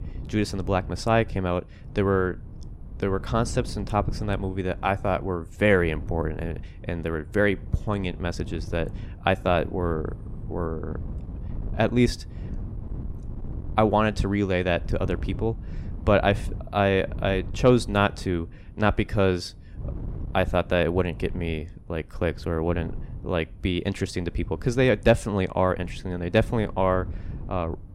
judas and the black messiah came out there were there were concepts and topics in that movie that i thought were very important and, and there were very poignant messages that i thought were were at least i wanted to relay that to other people but I, I, I chose not to not because i thought that it wouldn't get me like clicks or it wouldn't like be interesting to people because they are, definitely are interesting and they definitely are uh,